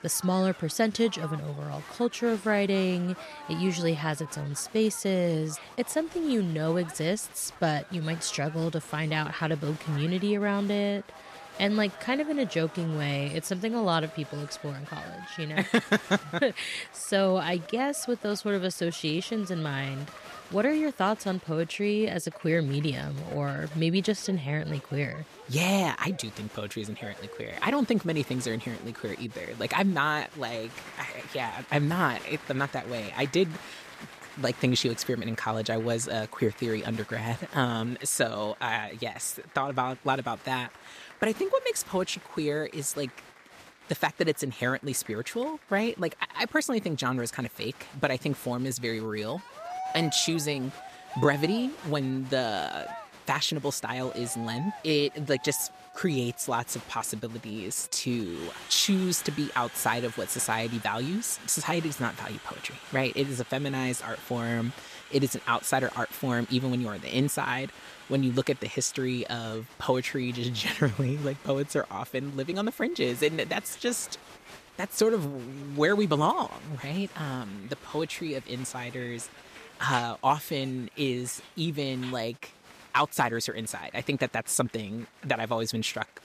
the smaller percentage of an overall culture of writing. It usually has its own spaces. It's something you know exists, but you might struggle to find out how to build community around it. And, like, kind of in a joking way, it's something a lot of people explore in college, you know? so, I guess with those sort of associations in mind, what are your thoughts on poetry as a queer medium or maybe just inherently queer? Yeah, I do think poetry is inherently queer. I don't think many things are inherently queer either. Like, I'm not like, I, yeah, I'm not. It, I'm not that way. I did. Like things you experiment in college, I was a queer theory undergrad, um, so uh, yes, thought about a lot about that. But I think what makes poetry queer is like the fact that it's inherently spiritual, right? Like I-, I personally think genre is kind of fake, but I think form is very real. And choosing brevity when the fashionable style is length, it like just. Creates lots of possibilities to choose to be outside of what society values society does not value poetry, right? It is a feminized art form. It is an outsider art form, even when you are on the inside. when you look at the history of poetry just generally, like poets are often living on the fringes, and that's just that's sort of where we belong, right Um the poetry of insiders uh, often is even like. Outsiders are inside. I think that that's something that I've always been struck